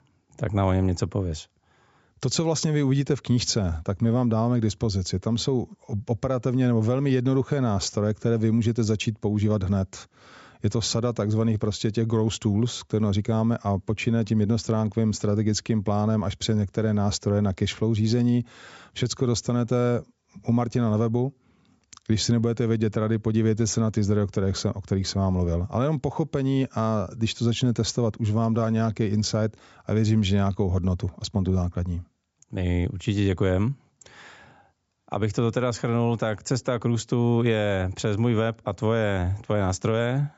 tak na o něm něco pověs. To, co vlastně vy uvidíte v knížce, tak my vám dáme k dispozici. Tam jsou operativně nebo velmi jednoduché nástroje, které vy můžete začít používat hned. Je to sada takzvaných prostě těch grow tools, které říkáme a počíná tím jednostránkovým strategickým plánem až při některé nástroje na cashflow řízení. Všecko dostanete u Martina na webu, když si nebudete vědět rady, podívejte se na ty zdroje, o kterých, jsem, o kterých jsem vám mluvil. Ale jenom pochopení a když to začne testovat, už vám dá nějaký insight a věřím, že nějakou hodnotu, aspoň tu základní. My určitě děkujeme. Abych to teda schrnul, tak cesta k růstu je přes můj web a tvoje, tvoje nástroje